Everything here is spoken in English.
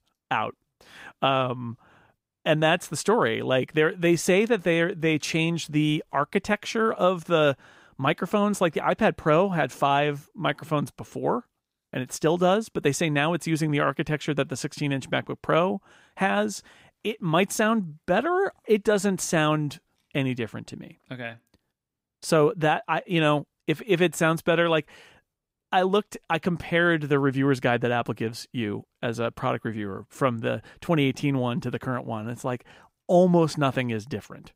out um. And that's the story. Like they're, they say that they're, they they changed the architecture of the microphones. Like the iPad Pro had five microphones before, and it still does. But they say now it's using the architecture that the 16-inch MacBook Pro has. It might sound better. It doesn't sound any different to me. Okay. So that I you know if if it sounds better like. I looked, I compared the reviewer's guide that Apple gives you as a product reviewer from the 2018 one to the current one. It's like almost nothing is different.